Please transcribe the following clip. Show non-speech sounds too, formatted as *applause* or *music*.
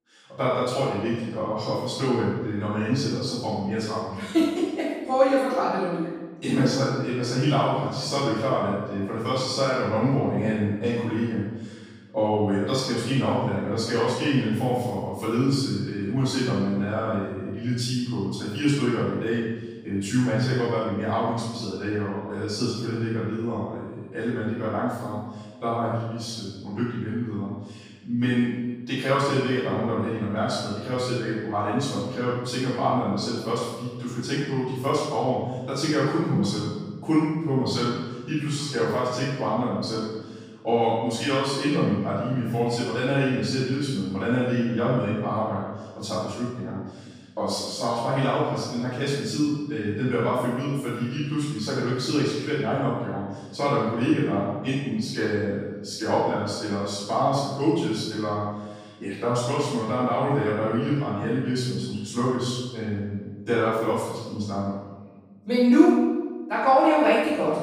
Og der, der tror jeg, det er vigtigt at, at forstå, at når man ansætter, så får man mere travlt. *laughs* Prøv lige at forklare lidt om det. Jamen så, jamen så helt lavpraktisk, så er det jo klart, at for det første, så er der jo en onboarding af en, af en kollega, og der skal jo ske en oplæring, og der skal jo også ske en eller form for, for ledelse. uanset om man er et lille team på 3-4 stykker eller i dag, 20 mand, så kan det godt være, at vi er mere afdelingsbaseret i dag, og jeg sidder selvfølgelig heller ikke og leder alle mand, det gør jeg langt fra. Der har jeg heldigvis nogle dygtige mellemledere. men det kræver stadigvæk, at der er nogen, der vil have din opmærksomhed, det kræver stadigvæk, at du har et ansvar, det kræver, at du tænker på andre end dig selv først, fordi du skal tænke på de første par år, der tænker jeg jo kun på mig selv. Kun på mig selv. Lige pludselig skal jeg jo faktisk tænke på andre end mig selv og måske også ændre mit paradigme i forhold til, hvordan er det egentlig, jeg ser virksomheden, hvordan er det egentlig, jeg møder ind på arbejde og tager beslutninger. Og så, så også bare helt afpræsigt, den her kasse med tid, øh, den bliver bare fyldt ud, fordi lige pludselig, så kan du ikke sidde og eksekvere dine egne opgaver. Så er der jo en kollega, der enten skal, skal oplæres, eller spares, eller coaches, eller ja, der er jo spørgsmål, og der er en dagligdag, og der er jo ildebrand i alle virksomheder, som skal slukkes. Øh, det er der i hvert fald oftest i en startup. Men nu der går det jo rigtig godt.